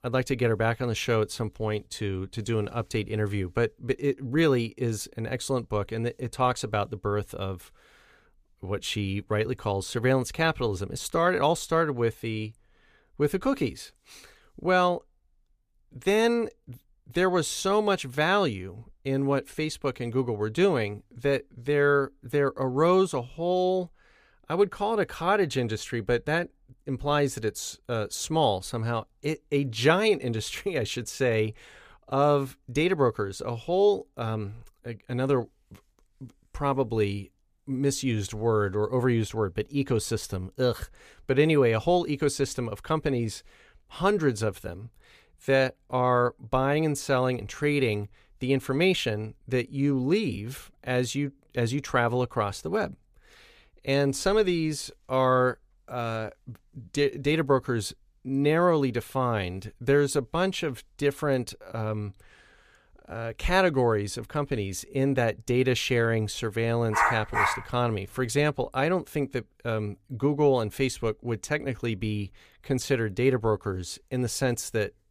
I'd like to get her back on the show at some point to to do an update interview. But, but it really is an excellent book, and it talks about the birth of what she rightly calls surveillance capitalism. It started it all started with the with the cookies. Well. Then there was so much value in what Facebook and Google were doing that there there arose a whole, I would call it a cottage industry, but that implies that it's uh, small somehow. It a giant industry, I should say, of data brokers. A whole um, another probably misused word or overused word, but ecosystem. Ugh. But anyway, a whole ecosystem of companies, hundreds of them that are buying and selling and trading the information that you leave as you as you travel across the web. And some of these are uh, d- data brokers narrowly defined. There's a bunch of different um, uh, categories of companies in that data sharing surveillance capitalist economy. For example, I don't think that um, Google and Facebook would technically be considered data brokers in the sense that,